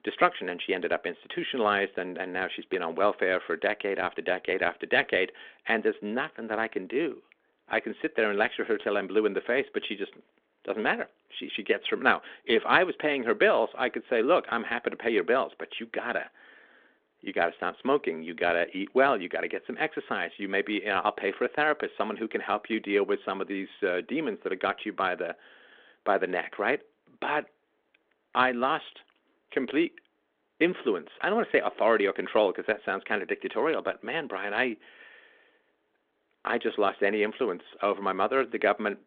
destruction. And she ended up institutionalized and, and now she's been on welfare for decade after decade after decade. And there's nothing that I can do. I can sit there and lecture her till I'm blue in the face, but she just doesn't matter. She she gets from Now, if I was paying her bills, I could say, Look, I'm happy to pay your bills, but you gotta you got to stop smoking. You got to eat well. You got to get some exercise. You may be, you know, I'll pay for a therapist, someone who can help you deal with some of these uh, demons that have got you by the, by the neck, right? But I lost complete influence. I don't want to say authority or control because that sounds kind of dictatorial, but man, Brian, I. I just lost any influence over my mother. The government